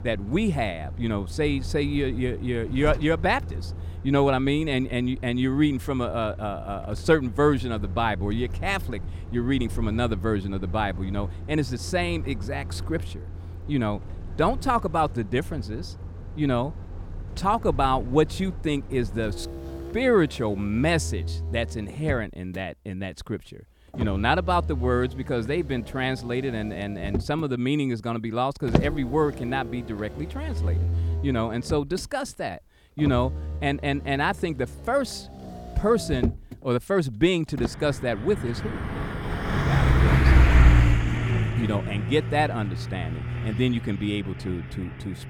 that we have you know say say you you're, you're, you're a Baptist you know what I mean and and you're reading from a, a a certain version of the Bible or you're Catholic you're reading from another version of the Bible you know and it's the same exact scripture you know don't talk about the differences you know talk about what you think is the scripture spiritual message that's inherent in that in that scripture. You know, not about the words because they've been translated and and, and some of the meaning is gonna be lost because every word cannot be directly translated. You know, and so discuss that, you know, and, and and I think the first person or the first being to discuss that with is who? The God of your understanding you know and get that understanding and then you can be able to, to to